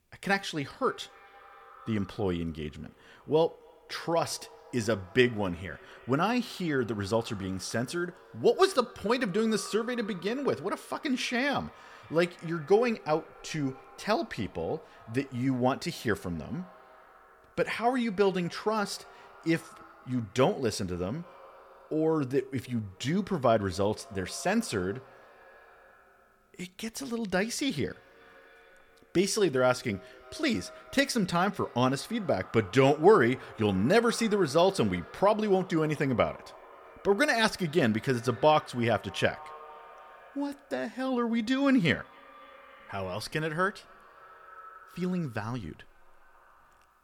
Can actually hurt the employee engagement. Well, trust is a big one here. When I hear the results are being censored, what was the point of doing the survey to begin with? What a fucking sham. Like you're going out to tell people that you want to hear from them, but how are you building trust if you don't listen to them or that if you do provide results, they're censored? It gets a little dicey here. Basically, they're asking, please take some time for honest feedback, but don't worry, you'll never see the results and we probably won't do anything about it. But we're going to ask again because it's a box we have to check. What the hell are we doing here? How else can it hurt? Feeling valued.